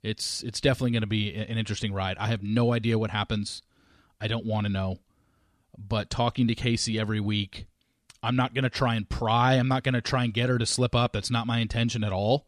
it's it's definitely going to be an interesting ride i have no idea what happens i don't want to know but talking to casey every week I'm not gonna try and pry. I'm not gonna try and get her to slip up. That's not my intention at all,